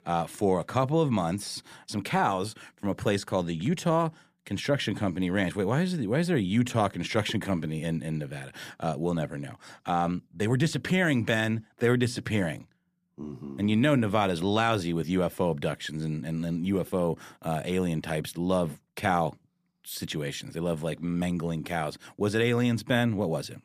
for a couple of months, some cows from a place called the Utah Construction Company Ranch. Wait, why is, it, why is there a Utah Construction Company in, in Nevada? Uh, we'll never know. Um, they were disappearing, Ben. They were disappearing. Mm-hmm. And you know, Nevada's lousy with UFO abductions, and and, and UFO uh, alien types love cow situations. They love like mangling cows. Was it aliens, Ben? What was it?